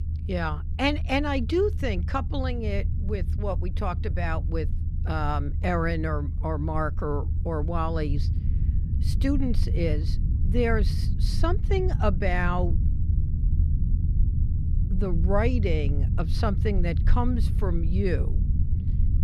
yeah. and, and i do think coupling it with what we talked about with um, aaron or, or mark or, or wally's students is there's something about the writing of something that comes from you